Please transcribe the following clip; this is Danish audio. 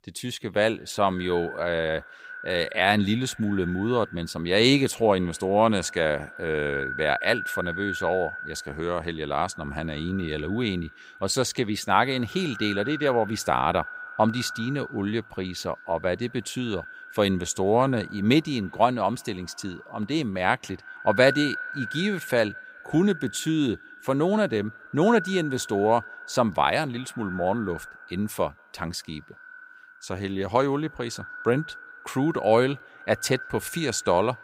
Det tyske valg, som jo. Øh, er en lille smule mudret, men som jeg ikke tror, at investorerne skal være alt for nervøse over. Jeg skal høre Helge Larsen, om han er enig eller uenig. Og så skal vi snakke en hel del, og det er der, hvor vi starter, om de stigende oliepriser, og hvad det betyder for investorerne i midten i en grøn omstillingstid, om det er mærkeligt, og hvad det i give fald kunne betyde for nogle af dem, nogle af de investorer, som vejer en lille smule morgenluft inden for tankskibe. Så Helge, høje oliepriser, Brent crude oil er tæt på 80 dollar.